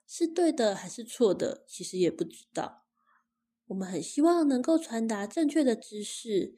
是对的还是错的，其实也不知道。我们很希望能够传达正确的知识